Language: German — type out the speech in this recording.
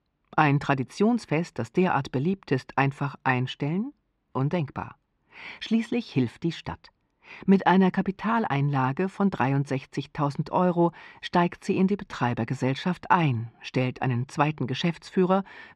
Ein Traditionsfest, das derart beliebt ist, einfach einstellen? Undenkbar. Schließlich hilft die Stadt. Mit einer Kapitaleinlage von 63.000 Euro steigt sie in die Betreibergesellschaft ein, stellt einen zweiten Geschäftsführer